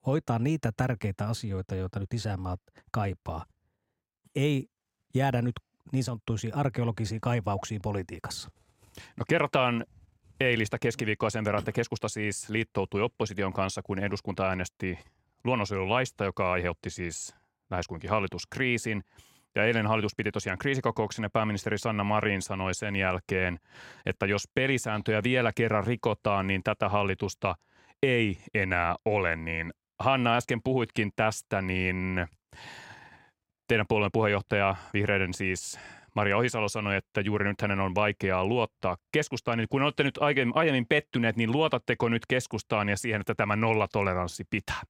hoitaa niitä tärkeitä asioita, joita nyt isämaat kaipaa. Ei jäädä nyt niin sanottuisiin arkeologisiin kaivauksiin politiikassa. No kerrotaan eilistä keskiviikkoa sen verran, että keskusta siis liittoutui opposition kanssa, kun eduskunta äänesti luonnonsuojelulaista, joka aiheutti siis lähes hallituskriisin. Ja eilen hallitus piti tosiaan kriisikokouksen ja pääministeri Sanna Marin sanoi sen jälkeen, että jos pelisääntöjä vielä kerran rikotaan, niin tätä hallitusta ei enää ole. Hanna, äsken puhuitkin tästä, niin teidän puolueen puheenjohtaja Vihreiden siis Maria Ohisalo sanoi, että juuri nyt hänen on vaikeaa luottaa keskustaan. kun olette nyt aiemmin pettyneet, niin luotatteko nyt keskustaan ja siihen, että tämä nollatoleranssi pitää?